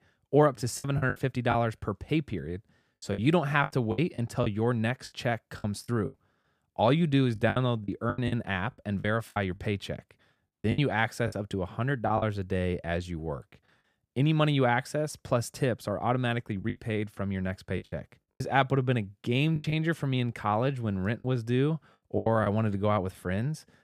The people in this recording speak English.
or up to $750 per pay period. So you don't have to wait until your next check comes through. All you do is download the EarnIn app and verify your paycheck. Then you access up to $100 a day as you work. Any money you access plus tips are automatically repaid from your next paycheck. This app would have been a game changer for me in college when rent was due or I wanted to go out with friends.